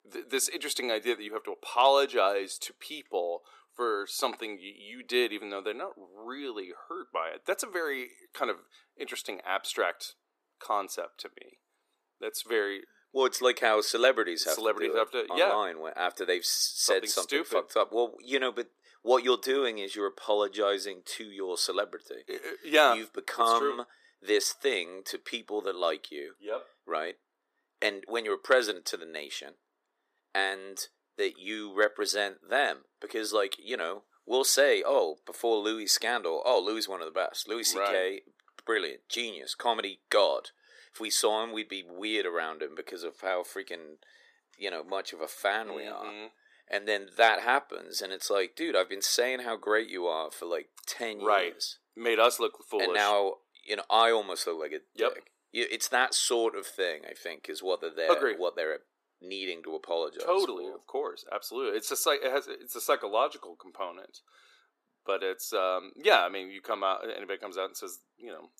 this interesting idea that you have to apologize to people for something y- you did even though they're not really hurt by it. That's a very kind of interesting abstract concept to me. That's very well, it's like how celebrities have, celebrities to, do it have to online yeah. after they've s- something said something stupid. fucked up. Well, you know, but what you're doing is you're apologizing to your celebrity. It, it, yeah. You've become true. this thing to people that like you. Yep. Right. And when you're a president to the nation and that you represent them. Because, like, you know, we'll say, oh, before Louis' scandal, oh, Louis' is one of the best. Louis C.K., right. brilliant, genius, comedy, God. If we saw him, we'd be weird around him because of how freaking, you know, much of a fan mm-hmm. we are. And then that happens, and it's like, dude, I've been saying how great you are for like ten right. years. You made us look foolish, and now you know, I almost look like a yep. dick. it's that sort of thing. I think is what they're there, what they're needing to apologize. Totally, for. Totally, of course, absolutely. It's a it has it's a psychological component but it's um, yeah i mean you come out anybody comes out and says you know